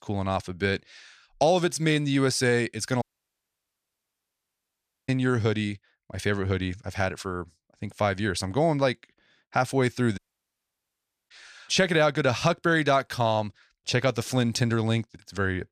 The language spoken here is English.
cooling off a bit. All of it's made in the USA. It's going to 10-year hoodie, my favorite hoodie. I've had it for I think five years. So I'm going like halfway through the Check it out. Go to Huckberry.com Check out the Flynn Tinder link. It's very